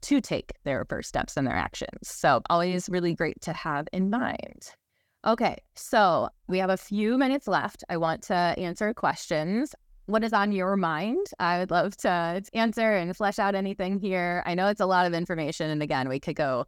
to take their first steps and their actions so always really great to have in mind okay so we have a few minutes left i want to answer questions what is on your mind? I would love to answer and flesh out anything here. I know it's a lot of information. And again, we could go